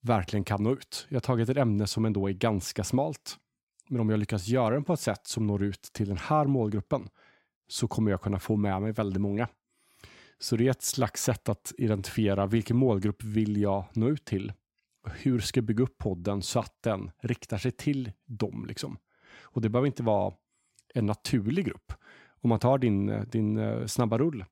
verkligen kan nå ut. Jag har tagit ett ämne som ändå är ganska smalt, men om jag lyckas göra den på ett sätt som når ut till den här målgruppen så kommer jag kunna få med mig väldigt många. Så det är ett slags sätt att identifiera vilken målgrupp vill jag nå ut till? Och hur ska jag bygga upp podden så att den riktar sig till dem? Liksom. Och det behöver inte vara en naturlig grupp, om man tar din, din snabba roll